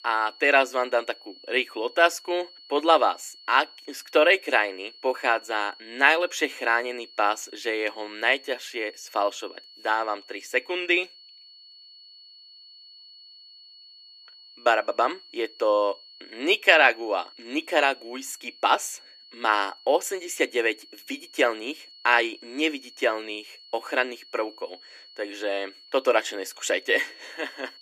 A teraz vám dám takú rýchlu otázku. Podľa vás, ak, z ktorej krajiny pochádza najlepšie chránený pas, že je ho najťažšie sfalšovať? Dávam 3 sekundy. Barabam, Je to Nikaragua. Nikaragujský pas. Má 89 viditeľných aj neviditeľných ochranných prvkov. Takže toto radšej skúšajte.